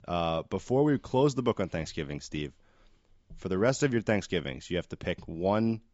before we close the book on thanksgiving steve for the rest of your thanksgivings you have to pick one